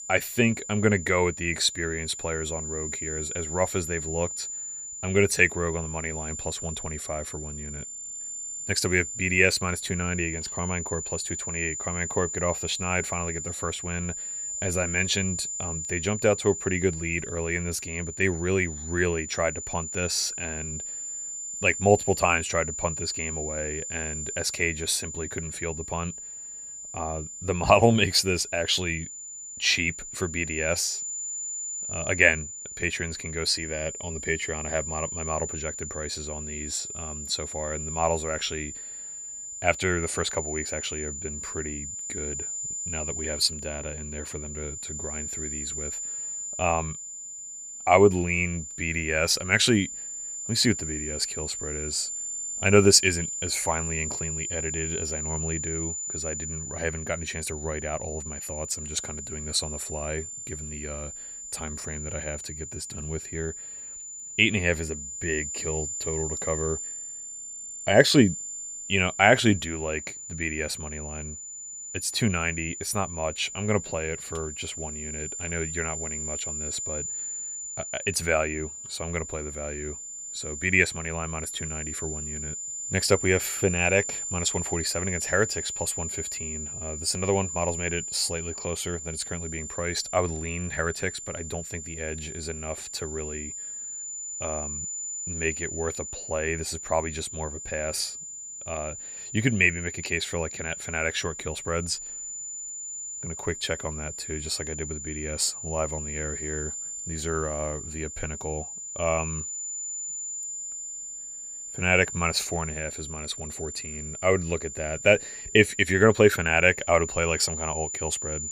I think I'm going to go with the experienced players on Rogue here. As, as rough as they've looked. I'm going to take Rogue on the money line, plus 125 for one unit. Next up, we have BDS minus 290 against Carmine Corp, plus 228. Carmine Corp get off the Schneide, finally get their first win. As I mentioned, um, they jumped out to a pretty good lead early in this game, but they really, really tried to punt this and, like, multiple times tried to punt this game away, and SK just simply couldn't field the punt. Uh, the model makes this actually cheap for BDS. Uh, again, patrons can go see that on the patreon i have my model projected prices on these um, so far and the models are actually after the first couple weeks actually have been pretty good now that we have some data in there for them to to grind through these with um i would lean bds i'm actually let me see what the bds kill spread is i know this isn't as finely and cleanly edited as i normally do because i didn't i haven't gotten a chance to write out all of my thoughts i'm just kind of doing this on the fly given the uh Time frame that I have to get this done with here. Eight and a half is a big kill total to cover. I actually, you know, I actually do like the BDS money line. It's 290. It's not much. I'm going to play it for just one unit. I know you're not winning much on this, but it's value. So I'm going to play the value. So BDS money line minus 290 for one unit next up we have Fnatic minus 147 against heretics plus 115 uh, this is another one models made it slightly closer than it's currently being priced i would lean heretics but i don't think the edge is enough to really um, make it worth a play this is probably just more of a pass uh, you could maybe make a case for like Fnatic short kill spreads I'm gonna quick check on that too just like i did with the bds live on the air here these are uh, via pinnacle um, Fnatic minus four and a half is minus 114. I would look at that. That If, if you're going to play Fanatic, I would play like some kind of whole kill spread.